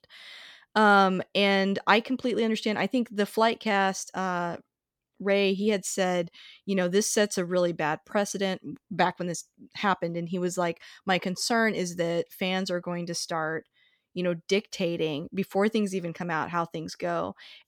um and i completely understand i think the flight cast uh ray he had said you know this sets a really bad precedent back when this happened and he was like my concern is that fans are going to start you know dictating before things even come out how things go